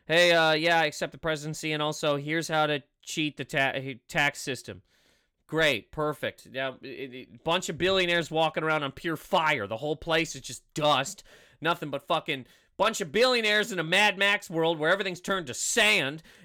Hey, uh yeah, I accept the presidency, and also here's how to cheat the ta- tax system. Great. Perfect. Now a bunch of billionaires walking around on pure fire. The whole place is just dust. Nothing but fucking bunch of billionaires in a Mad Max world where everything's turned to sand